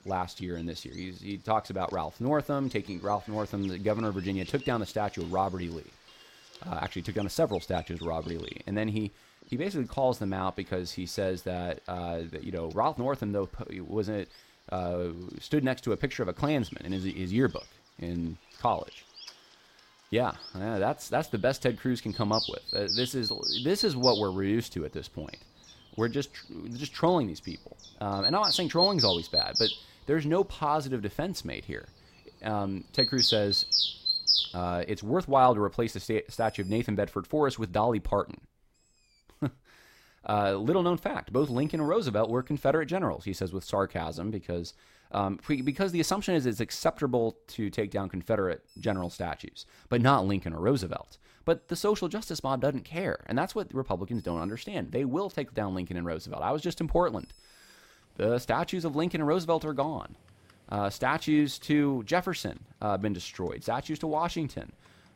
last year and this year. He he talks about Ralph Northam taking Ralph Northam, the governor of Virginia, took down the statue of Robert E. Lee. Uh, actually, took down several statues of Robert E. Lee. And then he he basically calls them out because he says that uh, that you know Ralph Northam though wasn't it, uh, stood next to a picture of a Klansman in his his yearbook in college. Yeah, that's that's the best Ted Cruz can come up with. Uh, this is this is what we're reduced to at this point. We're just we're just trolling these people, um, and I'm not saying trolling is always bad, but there's no positive defense made here. Um, Ted Cruz says uh, it's worthwhile to replace the statue of Nathan Bedford Forrest with Dolly Parton. Uh, little known fact, both Lincoln and Roosevelt were Confederate generals, he says with sarcasm, because, um, because the assumption is it's acceptable to take down Confederate general statues, but not Lincoln or Roosevelt. But the social justice mob doesn't care. And that's what Republicans don't understand. They will take down Lincoln and Roosevelt. I was just in Portland. The statues of Lincoln and Roosevelt are gone. Uh, statues to Jefferson have uh, been destroyed. Statues to Washington